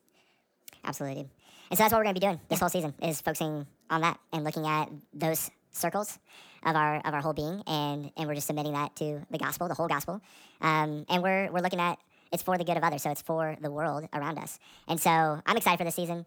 Absolutely, dude. And so that's what we're going to be doing this yeah. whole season is focusing on that and looking at those circles of our of our whole being and and we're just submitting that to the gospel, the whole gospel. Um, and we're we're looking at it's for the good of others, so it's for the world around us. And so I'm excited for this season.